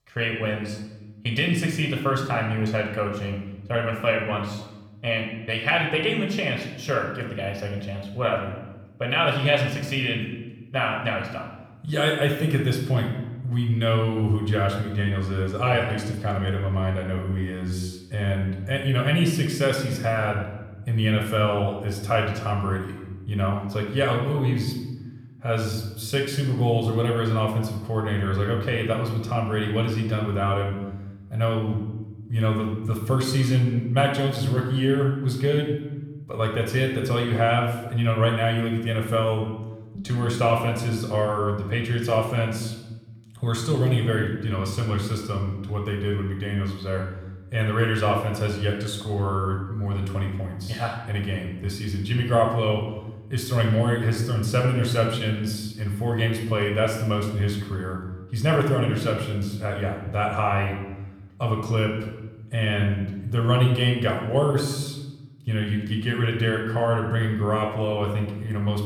create wins. He didn't succeed the first time he was head coaching. He's already been fired once, and they had they gave him a chance. Sure, give the guy a second chance, whatever. But now that he hasn't succeeded, now now he's done. Yeah, I, I think at this point we know who Josh McDaniels is. I at least have kind of made up my mind. I know who he is, and you know any success he's had in the NFL is tied to Tom Brady you know it's like yeah oh, oh he's has six Super Bowls or whatever as an offensive coordinator it's like okay that was with Tom Brady what has he done without him I know you know the the first season Mac Jones's rookie year was good but like that's it that's all you have and you know right now you look at the NFL two worst offenses are the Patriots offense who are still running a very you know a similar system to what they did when McDaniels was there And the Raiders offense has yet to score more than twenty points in a game this season. Jimmy Garoppolo is throwing more has thrown seven interceptions in four games played. That's the most in his career. He's never thrown interceptions at yeah, that high of a clip. And the running game got worse. You know, you, you get rid of Derek Carr to bring in Garoppolo. I think, you know, most